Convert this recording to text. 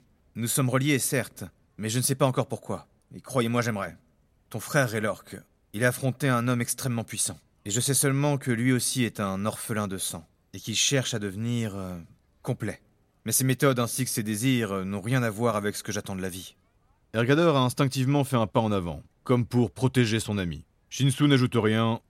Nous sommes reliés, certes. Mais je ne sais pas encore pourquoi. Et croyez-moi, j'aimerais. Son frère est l'orque. Il a affronté un homme extrêmement puissant. Et je sais seulement que lui aussi est un orphelin de sang. Et qu'il cherche à devenir. Euh... complet. Mais ses méthodes ainsi que ses désirs n'ont rien à voir avec ce que j'attends de la vie. Ergader a instinctivement fait un pas en avant. Comme pour protéger son ami. Shinsu n'ajoute rien.